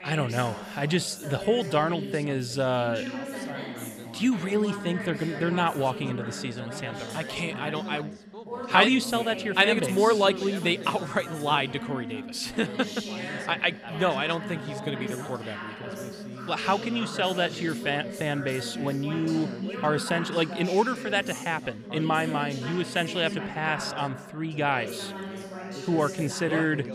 I don't know. I just the whole Darnold thing is: uh, Do you really think they're going They're not walking into the season with Sam Darnold. I can't. I don't. I how I, do you sell that to your fan i think base? it's more likely they outright lied to corey davis I, I no i don't think he's going to be their quarterback week one how can you sell that to your fan, fan base when you are essentially like in order for that to happen in my mind you essentially have to pass on three guys who are considered yeah.